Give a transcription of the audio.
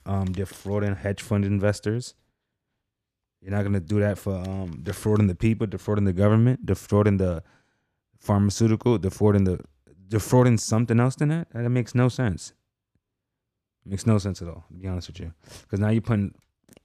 um defrauding hedge fund investors? You're not gonna do that for um defrauding the people, defrauding the government, defrauding the pharmaceutical, defrauding the defrauding something else than that? That, that makes no sense makes no sense at all to be honest with you because now you're putting